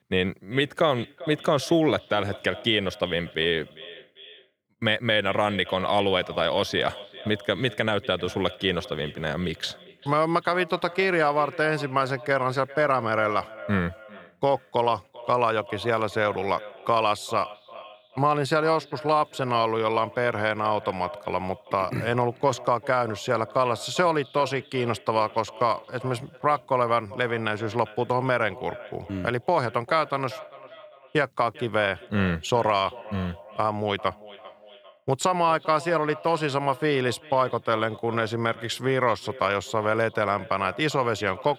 niin mitkä on, mitkä on sulle tällä hetkellä kiinnostavimpia me, meidän rannikon alueita tai osia? Mitkä, mitkä näyttäytyy sulle kiinnostavimpina ja miksi? Mä, mä kävin tuota kirjaa varten ensimmäisen kerran siellä perämerellä, mm. Kokkola, Kalajoki siellä seudulla, Kalassa. Mä olin siellä joskus lapsena ollut jollain perheen automatkalla, mutta en ollut koskaan käynyt siellä Kallassa. Se oli tosi kiinnostavaa, koska esimerkiksi Rakkolevan levinneisyys loppuu tuohon merenkurkkuun. Mm. Eli pohjat on käytännössä hiekkaa kiveä, mm. soraa, mm. vähän muita. Mutta samaan aikaan siellä oli tosi sama fiilis paikotellen kuin esimerkiksi Virossa tai jossain vielä etelämpänä. Että isovesi on